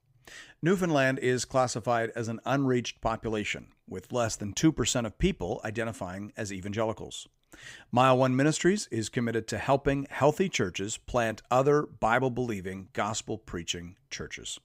newfoundland is classified as an unreached population, with less than 2% of people identifying as evangelicals. mile one ministries is committed to helping healthy churches plant other bible-believing, gospel-preaching churches.